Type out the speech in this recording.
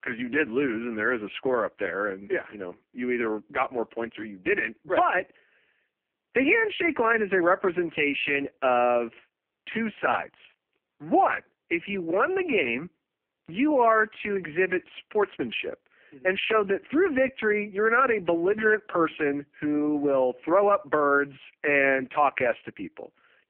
because you did lose and there is a score up there and yeah. you know you either got more points or you didn't right. but the handshake line is a representation of two sides. One, if you won the game, you are to exhibit sportsmanship mm-hmm. and show that through victory, you're not a belligerent person who will throw up birds and talk ass to people.